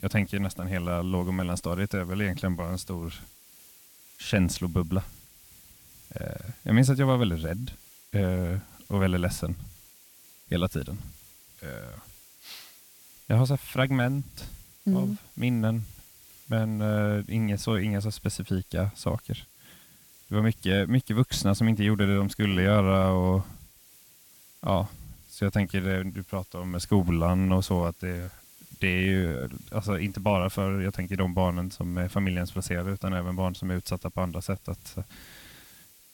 jag tänker nästan hela låg och mellanstadiet, är väl egentligen bara en stor känslobubbla. Eh, jag minns att jag var väldigt rädd eh, och väldigt ledsen hela tiden. Eh, jag har så här fragment Mm. av minnen, men eh, inga, så, inga så specifika saker. Det var mycket, mycket vuxna som inte gjorde det de skulle göra. och ja, Så jag tänker det du pratar om med skolan och så, att det, det är ju alltså, inte bara för jag tänker de barnen som är familjens placerade utan även barn som är utsatta på andra sätt. att så,